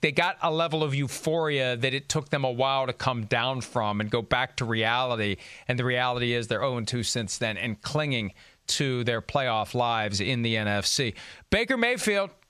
they got a level of euphoria that it took them a while to come down from and go back to reality. And the reality is they're 0 2 since then and clinging to their playoff lives in the NFC. Baker Mayfield,